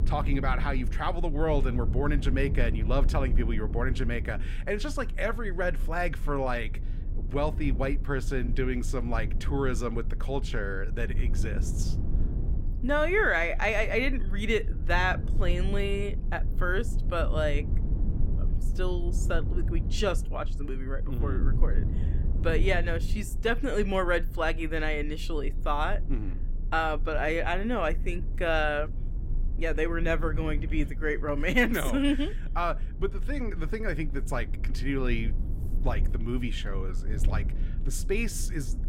talking about how you've traveled the world and were born in jamaica and you love telling people you were born in jamaica and it's just like every red flag for like wealthy white person doing some like tourism with the culture that exists no you're right I, I, I didn't read it that plainly at first but like i'm still settled. we just watched the movie right before mm-hmm. we recorded but yeah no she's definitely more red flaggy than i initially thought mm-hmm. uh, but i I don't know i think uh, yeah they were never going to be the great romance. romano uh, but the thing the thing i think that's like continually like the movie shows is like the space is